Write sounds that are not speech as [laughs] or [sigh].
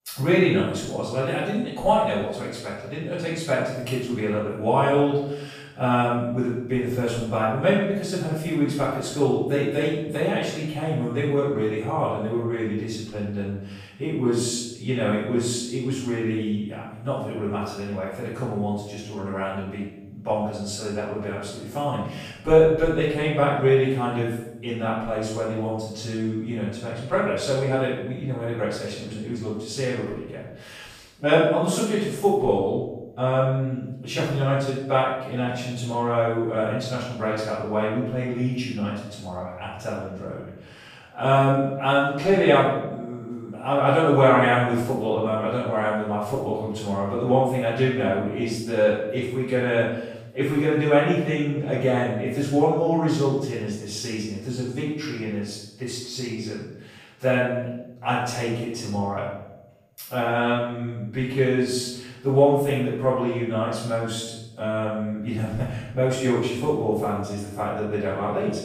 really nice was, and I, did, I didn't quite know what to expect. I didn't know what to expect if the kids would be a little bit wild um, with being the first one back. Well, maybe because they've had a few weeks back at school, they, they they actually came and they worked really hard and they were really disciplined. And it was you know it was it was really I mean not that it would have mattered anyway if they'd have come and wanted just to run around and be bonkers and silly that would have been absolutely fine. But but they came back really kind of. In that place where they wanted to, you know, to make some progress. So we had a, we, you know, we had a great session. It was, it was lovely to see everybody again. Um, on the subject of football, um, Sheffield United back in action tomorrow. Uh, international breaks out the way. We play Leeds United tomorrow at Elland Road. Um, and clearly, I, I don't know where I am with football at the moment. I don't know where I am with my football club tomorrow. But the one thing I do know is that if we're gonna. If we're gonna do anything again if there's one more result in us this season if there's a victory in us this season, then I'd take it tomorrow um, because the one thing that probably unites most um, you know [laughs] most Yorkshire football fans is the fact that they don't like Leeds,